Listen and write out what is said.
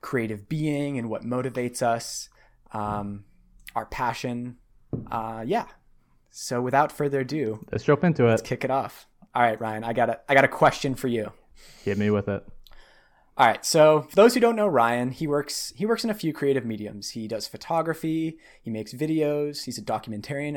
creative being and what motivates us, um, our passion. Uh, yeah. So without further ado, let's jump into let's it. Let's kick it off. All right, Ryan, I got a I got a question for you. Hit me with it. All right. So for those who don't know, Ryan, he works he works in a few creative mediums. He does photography. He makes videos. He's a documentarian,